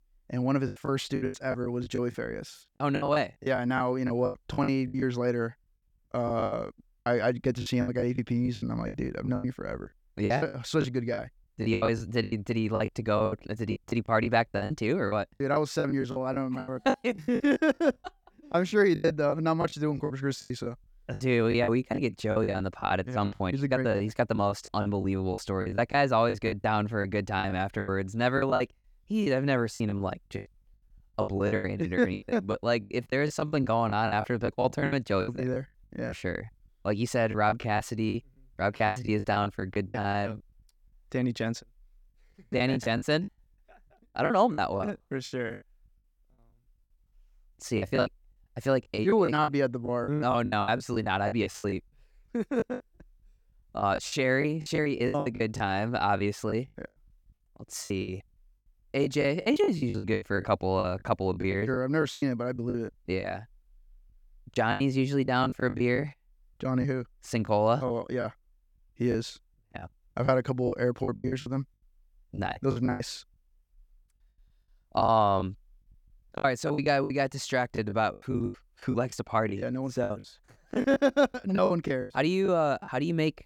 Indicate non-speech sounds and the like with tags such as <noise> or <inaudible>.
and one of his first students ever was Joey Ferias. Oh no way! Yeah, now you know what? Twenty years later, uh, I, I get to see him like at APPS, and I'm like, dude, I've known you forever. Yeah, so, such a good guy. Did he always did he did he like to go? Did he did he party back then too, or what? Dude, I was seven years old. I don't remember. <laughs> <laughs> I'm sure he did though. Not much to do in Corpus Christi, so. Dude, yeah, we kinda get Joey on the pod at yeah, some point. He's, he's, got the, he's got the most unbelievable stories. That guy's always good down for a good time afterwards. Never like he I've never seen him like just obliterated or <laughs> anything. But like if there is something going on after the big wall tournament, Joey's He'll be there. Yeah. For sure. Like you said, Rob Cassidy. Mm-hmm. Rob Cassidy is down for a good time. Yeah, yeah. Danny Jensen. <laughs> Danny Jensen? I don't know him that well. <laughs> for sure. See, I feel like I feel like AJ, you would not be at the bar. Oh no, absolutely not! I'd be asleep. <laughs> uh, Sherry, Sherry is a well, good time, obviously. Yeah. Let's see. AJ, AJ is usually good for a couple a uh, couple of beers. Sure, I've never seen it, but I believe it. Yeah. Johnny's usually down for a beer. Johnny who? Sincola. Oh well, yeah, he is. Yeah. I've had a couple of airport beers with him. Nice. Those are nice. Um. All right, so we got we got distracted about who who likes to party. Yeah, no one so, cares. <laughs> no one cares. How do you uh, how do you make